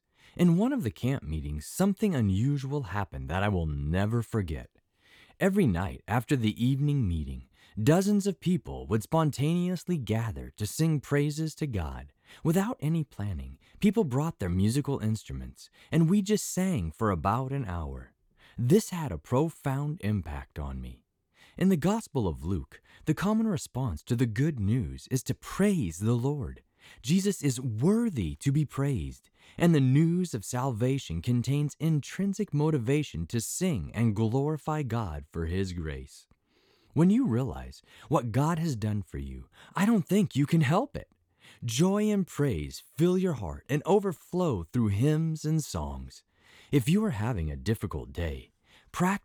in one of the camp meetings something unusual happened that i will never forget Every night after the evening meeting, dozens of people would spontaneously gather to sing praises to God. Without any planning, people brought their musical instruments, and we just sang for about an hour. This had a profound impact on me. In the Gospel of Luke, the common response to the good news is to praise the Lord. Jesus is worthy to be praised, and the news of salvation contains intrinsic motivation to sing and glorify God for his grace. When you realize what God has done for you, I don't think you can help it. Joy and praise fill your heart and overflow through hymns and songs. If you are having a difficult day,